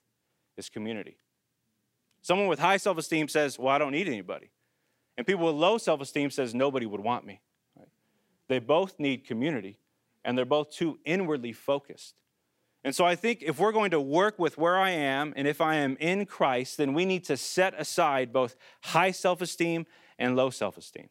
is community. Someone with high self esteem says, well, I don't need anybody and people with low self-esteem says nobody would want me right? they both need community and they're both too inwardly focused and so i think if we're going to work with where i am and if i am in christ then we need to set aside both high self-esteem and low